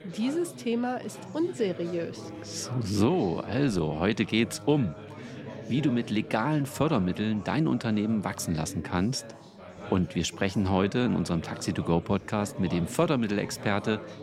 dieses Thema ist unseriös so also heute geht's um, wie du mit legalen Fördermitteln dein Unternehmen wachsen lassen kannst. Und wir sprechen heute in unserem taxi to go Podcast mit dem Fördermittelexperte